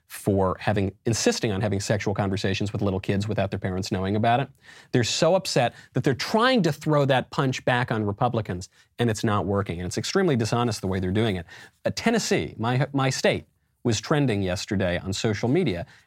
for having, insisting on having sexual conversations with little kids without their parents knowing about it. They're so upset that they're trying to throw that punch back on Republicans, and it's not working. And it's extremely dishonest the way they're doing it. At Tennessee, my, my state, was trending yesterday on social media,